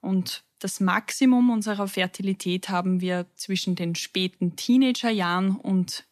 Und das Maximum unserer Fertilität haben wir zwischen den späten Teenagerjahren und